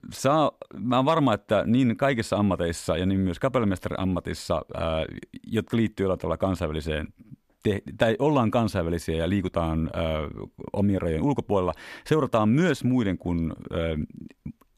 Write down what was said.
Saa, mä oon varma, että niin kaikissa ammateissa ja niin myös kapellimestarin ammatissa, jotka liittyy jollain tavalla kansainväliseen te, tai ollaan kansainvälisiä ja liikutaan ö, omien rajojen ulkopuolella. Seurataan myös muiden, kuin,